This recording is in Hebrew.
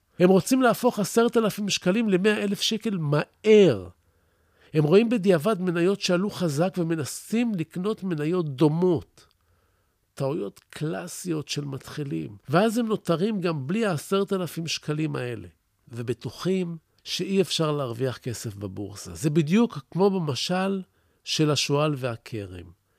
הם רוצים להפוך אלפים שקלים ל אלף שקל מהר. הם רואים בדיעבד מניות שעלו חזק ומנסים לקנות מניות דומות. טעויות קלאסיות של מתחילים. ואז הם נותרים גם בלי העשרת אלפים שקלים האלה. ובטוחים שאי אפשר להרוויח כסף בבורסה. זה בדיוק כמו במשל... של השועל והכרם.